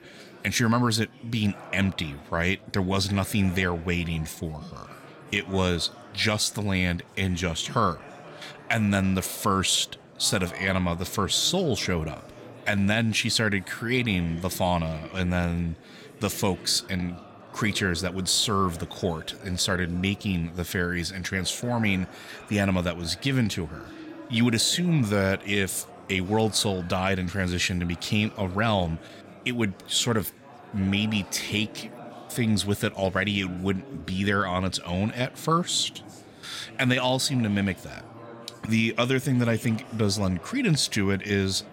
And she remembers it being empty, right? There was nothing there waiting for her. It was just the land and just her. And then the first set of anima, the first soul showed up. And then she started creating the fauna and then the folks and creatures that would serve the court and started making the fairies and transforming the anima that was given to her. You would assume that if a world soul died and transitioned and became a realm, it would sort of maybe take things with it already it wouldn't be there on its own at first and they all seem to mimic that the other thing that i think does lend credence to it is